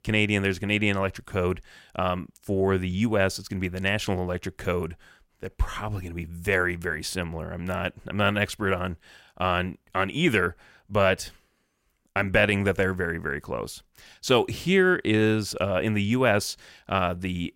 Canadian, there's Canadian Electric Code. Um, for the US, it's going to be the National Electric Code. They're probably going to be very, very similar. I'm not, I'm not an expert on, on on either, but I'm betting that they're very, very close. So here is uh, in the US uh, the